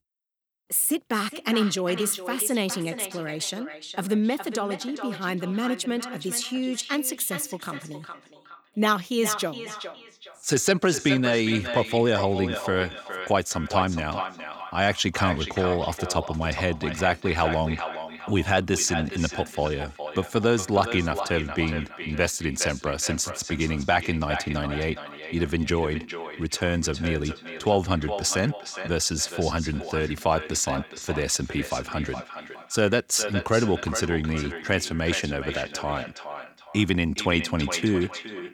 Sit back and enjoy this fascinating exploration of the methodology behind the management of this huge and successful company. Now, here's Joel. So, Sempra's been a portfolio holding for, for quite some time now i actually can't recall off the top of my head exactly how long we've had this in, in the portfolio but for those lucky enough to have been invested in sempra since its beginning back in 1998 you'd have enjoyed returns of nearly 1200% versus 435% for the s&p 500 so that's incredible considering the transformation over that time even in